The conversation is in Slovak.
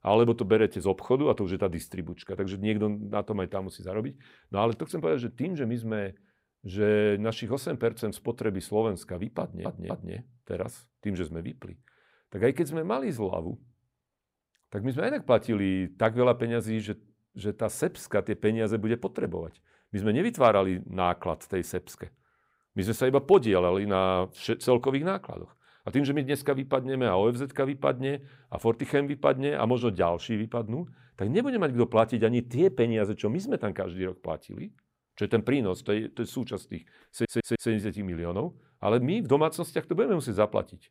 alebo to berete z obchodu a to už je tá distribučka. Takže niekto na tom aj tam musí zarobiť. No ale to chcem povedať, že tým, že my sme, že našich 8% spotreby Slovenska vypadne teraz, tým, že sme vypli, tak aj keď sme mali zlavu. tak my sme aj tak platili tak veľa peňazí, že, že tá sepska tie peniaze bude potrebovať. My sme nevytvárali náklad tej sepske. My sme sa iba podielali na celkových nákladoch. A tým, že my dneska vypadneme a OFZK vypadne a Fortichem vypadne a možno ďalší vypadnú, tak nebude mať kto platiť ani tie peniaze, čo my sme tam každý rok platili. Čo je ten prínos, to je, to je súčasť tých 70 miliónov. Ale my v domácnostiach to budeme musieť zaplatiť.